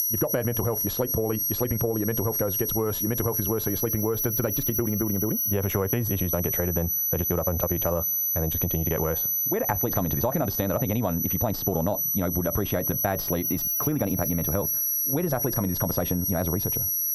You've got bad mental health, you sleep poorly, you're sleeping poorly, your mental health goes gets worse, your mental health is worse, so you're sleeping worse. Do, do they just keep building and building and building? Yeah, for sure. If these issues don't get treated, then they just build up on top of each other and then just continue to get worse where do athletes come into this? i can understand that i think anyone, if you're playing sport or not, you know, would appreciate that bad sleep is clearly going to impact your mental health. where does athletes come into this conversation, you know, as a researcher?